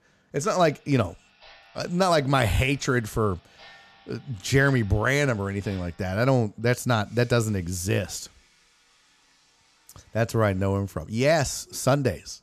It's not like you know, not like my hatred for Jeremy Branham or anything like that. I don't. That's not. That doesn't exist. That's where I know him from. Yes, Sundays